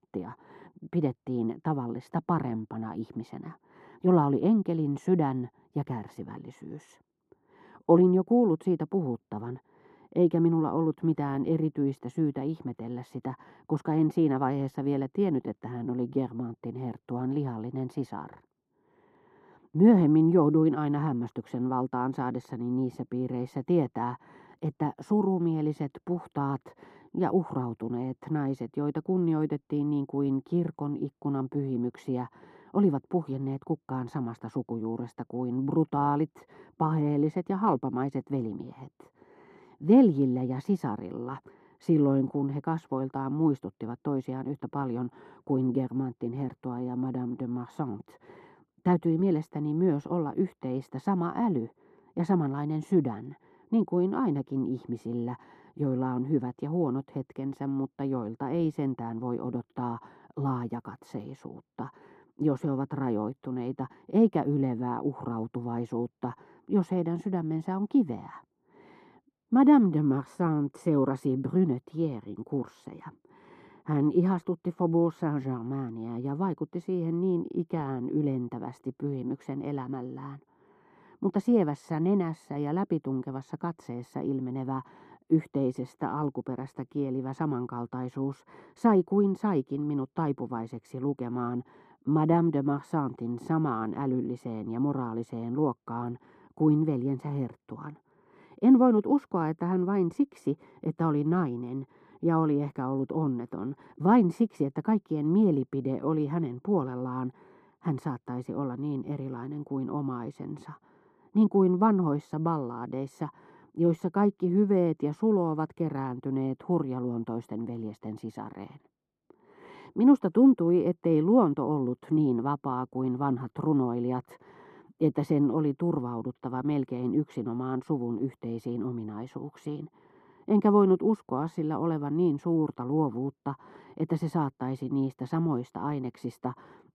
pidettiin tavallista parempana ihmisenä, jolla oli enkelin sydän ja kärsivällisyys. Olin jo kuullut siitä puhuttavan, eikä minulla ollut mitään erityistä syytä ihmetellä sitä, koska en siinä vaiheessa vielä tiennyt, että hän oli Germantin herttuan lihallinen sisar. Myöhemmin jouduin aina hämmästyksen valtaan saadessani niissä piireissä tietää, että surumieliset, puhtaat ja uhrautuneet naiset, joita kunnioitettiin niin kuin kirkon ikkunan pyhimyksiä, olivat puhjenneet kukkaan samasta sukujuuresta kuin brutaalit, paheelliset ja halpamaiset velimiehet. Veljillä ja sisarilla, silloin kun he kasvoiltaan muistuttivat toisiaan yhtä paljon kuin Germantin hertua ja Madame de Marsant täytyi mielestäni myös olla yhteistä sama äly ja samanlainen sydän, niin kuin ainakin ihmisillä, joilla on hyvät ja huonot hetkensä, mutta joilta ei sentään voi odottaa laajakatseisuutta, jos he ovat rajoittuneita, eikä ylevää uhrautuvaisuutta, jos heidän sydämensä on kiveä. Madame de Marsant seurasi Brunetierin kursseja. Hän ihastutti Faubourg Saint-Germainia ja vaikutti siihen niin ikään ylentävästi pyhimyksen elämällään. Mutta sievässä nenässä ja läpitunkevassa katseessa ilmenevä yhteisestä alkuperästä kielivä samankaltaisuus sai kuin saikin minut taipuvaiseksi lukemaan Madame de Marsantin samaan älylliseen ja moraaliseen luokkaan kuin veljensä Herttuan. En voinut uskoa, että hän vain siksi, että oli nainen ja oli ehkä ollut onneton. Vain siksi, että kaikkien mielipide oli hänen puolellaan. Hän saattaisi olla niin erilainen kuin omaisensa. Niin kuin vanhoissa ballaadeissa, joissa kaikki hyveet ja suloavat kerääntyneet hurjaluontoisten veljesten sisareen. Minusta tuntui, ettei luonto ollut niin vapaa kuin vanhat runoilijat, että sen oli turvauduttava melkein yksinomaan suvun yhteisiin ominaisuuksiin. Enkä voinut uskoa sillä olevan niin suurta luovuutta, että se saattaisi niistä samoista aineksista,